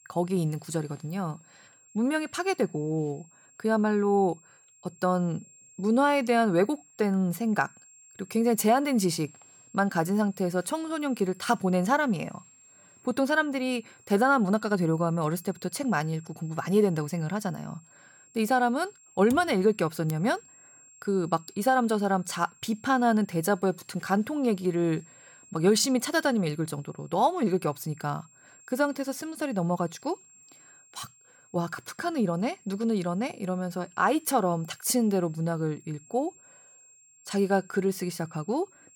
있는 구절이거든요. 문명이 파괴되고, 그야말로 어떤, 문화에 대한 왜곡된 생각 그리고 굉장히 제한된 지식만 가진 상태에서 청소년기를 다 보낸 사람이에요. 보통 사람들이 대단한 문학가가 되려고 하면 어렸을 때부터 책 많이 읽고 공부 많이 해야 된다고 생각을 하잖아요. 근데 이 사람은 얼마나 읽을 게 없었냐면 그막이 사람 저 사람 자 비판하는 대자보에 붙은 간통 얘기를 막 열심히 찾아다니며 읽을 정도로 너무 읽을 게 없으니까 그 상태에서 스무 살이 넘어가지고. 와 카프카는 이러네 누구는 이러네 이러면서 아이처럼 닥치는 대로 문학을 읽고 자기가 글을 쓰기 시작하고